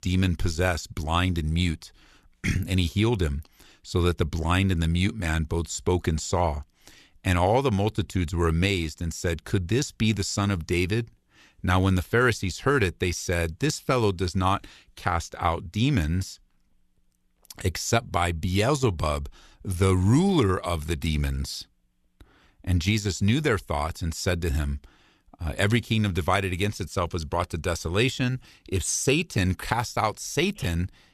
demon possessed, blind and mute, and he healed him, so that the blind and the mute man both spoke and saw. And all the multitudes were amazed and said, Could this be the son of David? Now, when the Pharisees heard it, they said, This fellow does not cast out demons except by Beelzebub, the ruler of the demons. And Jesus knew their thoughts and said to him, uh, Every kingdom divided against itself is brought to desolation. If Satan casts out Satan,